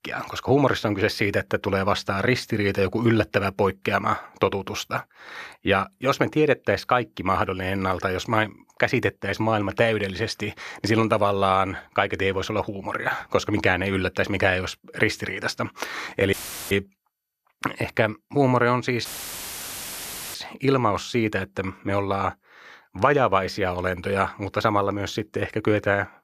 koska huumorissa on kyse siitä, että tulee vastaan ristiriita joku yllättävä poikkeama totutusta. Ja jos me tiedettäisiin kaikki mahdollinen ennalta, jos me ma- käsitettäisiin maailma täydellisesti, niin silloin tavallaan kaiket ei voisi olla huumoria, koska mikään ei yllättäisi, mikään ei olisi ristiriitasta. Eli ehkä huumori on siis ilmaus siitä, että me ollaan vajavaisia olentoja, mutta samalla myös sitten ehkä kyetään